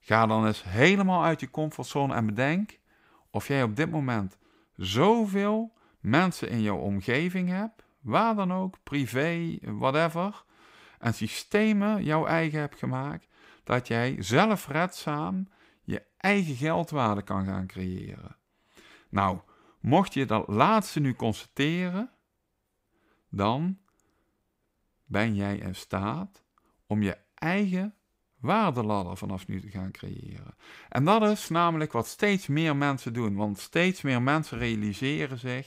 Ga dan eens helemaal uit je comfortzone en bedenk of jij op dit moment zoveel mensen in jouw omgeving hebt, waar dan ook, privé, whatever, en systemen jouw eigen hebt gemaakt, dat jij zelfredzaam je eigen geldwaarde kan gaan creëren. Nou, mocht je dat laatste nu constateren, dan. Ben jij in staat om je eigen waardeladder vanaf nu te gaan creëren? En dat is namelijk wat steeds meer mensen doen, want steeds meer mensen realiseren